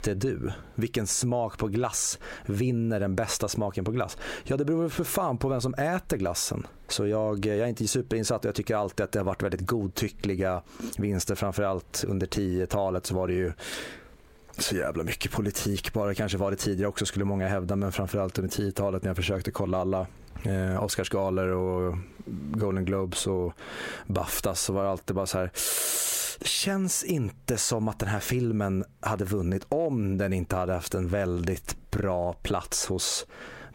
du? Vilken smak på glass vinner den bästa smaken på glass? Ja, det beror väl för fan på vem som äter glassen. Så jag, jag är inte superinsatt jag tycker alltid att det har varit väldigt godtyckliga vinster. Framförallt under 10-talet så var det ju så jävla mycket politik bara. Kanske var det tidigare också skulle många hävda. Men framförallt under 10-talet när jag försökte kolla alla Oscarsgalor och Golden Globes och Baftas så var det alltid bara så här. Känns inte som att den här filmen hade vunnit om den inte hade haft en väldigt bra plats hos